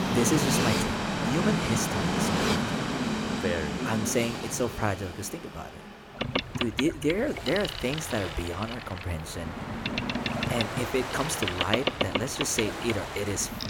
this is just my take. Human history is so fragile. Very. I'm saying it's so fragile because think about it. Dude, there there are things that are beyond our comprehension, and if it comes to light that let's just say it are, it is